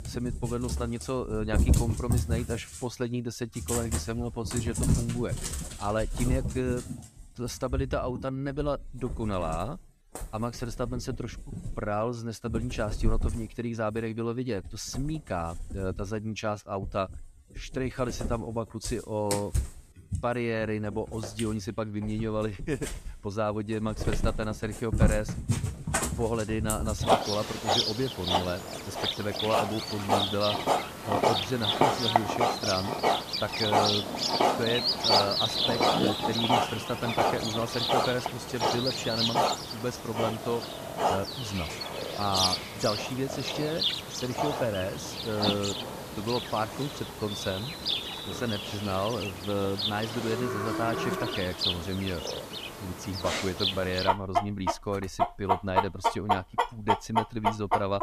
se mi povedlo snad něco, nějaký kompromis najít až v posledních deseti kolech, kdy jsem měl pocit, že to funguje. Ale tím, jak ta stabilita auta nebyla dokonalá a Max Verstappen se trošku pral z nestabilní části, ono to v některých záběrech bylo vidět, to smíká ta zadní část auta, štrejchali se tam oba kluci o pariéry nebo o zdi, oni si pak vyměňovali po závodě Max Verstappen a Sergio Perez pohledy na, na svá kola, protože obě formule, respektive kola obou formulí byla odřená ze všech stran, tak to je aspekt, který Max Verstappen také uznal, Sergio Perez prostě byl lepší, já nemám vůbec problém to uznat. A další věc ještě, Sergio Perez to bylo pár kol před koncem, se nepřiznal, v nájezdu do jedné ze zatáček také, jak samozřejmě tak. V ulicích Baku, je to k bariérám hrozně blízko, a když si pilot najede prostě o nějaký půl decimetr víc doprava,